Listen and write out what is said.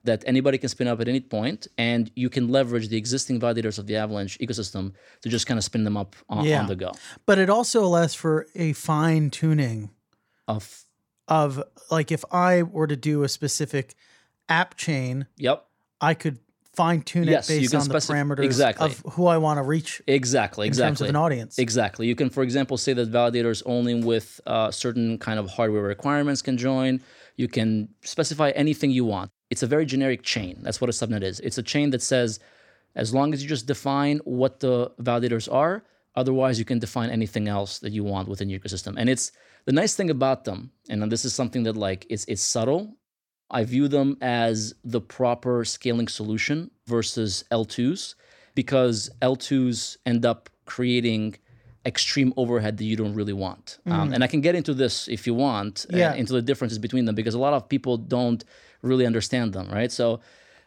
that anybody can spin up at any point, and you can leverage the existing validators of the Avalanche ecosystem to just kind of spin them up on, yeah. on the go. But it also allows for a fine tuning of of like if I were to do a specific app chain. Yep, I could. Fine-tune yes, it based on the specif- parameters exactly. of who I want to reach exactly, in exactly. terms of an audience. Exactly. You can, for example, say that validators only with uh, certain kind of hardware requirements can join. You can specify anything you want. It's a very generic chain. That's what a subnet is. It's a chain that says as long as you just define what the validators are, otherwise you can define anything else that you want within your ecosystem. And it's – the nice thing about them – and this is something that like it's, it's subtle – I view them as the proper scaling solution versus L2s because L2s end up creating extreme overhead that you don't really want. Mm. Um, and I can get into this if you want, yeah. and into the differences between them, because a lot of people don't really understand them, right? So